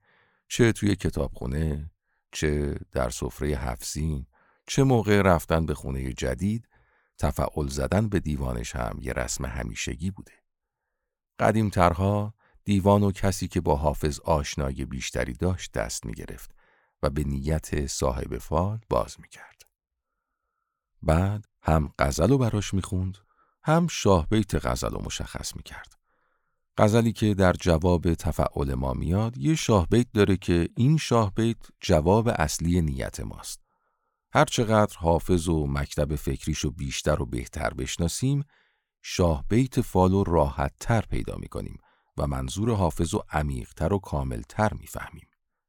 چه توی کتابخونه چه در سفره هفزین چه موقع رفتن به خونه جدید تفعول زدن به دیوانش هم یه رسم همیشگی بوده. قدیم ترها دیوان و کسی که با حافظ آشنایی بیشتری داشت دست می گرفت و به نیت صاحب فال باز می کرد. بعد هم غزل و براش می خوند، هم شاه بیت غزل و مشخص می کرد. غزلی که در جواب تفعول ما میاد یه شاه داره که این شاه جواب اصلی نیت ماست. هر چقدر حافظ و مکتب فکریش رو بیشتر و بهتر بشناسیم شاه بیت فالو و راحت تر پیدا می کنیم و منظور حافظ و و کامل تر